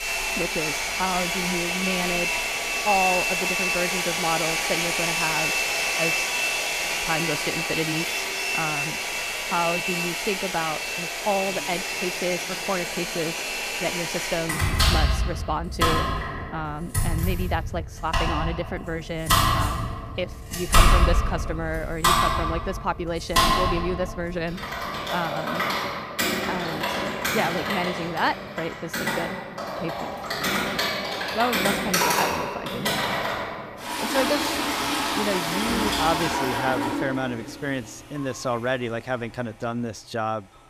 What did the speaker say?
which is how do you manage all of the different versions of models that you're going to have as time goes to infinity um, how do you think about kind of all the edge cases or corner cases that your system must respond to um, and maybe that's like slapping on a different version. Um, if you come from this customer or you come from like this population, we'll give you this version. Um, and, yeah, like managing that, right is like a pain point. Um, so that was that's kind of the high level finding. And so I guess you know, you obviously have a fair amount of experience in this already, like having kind of done this job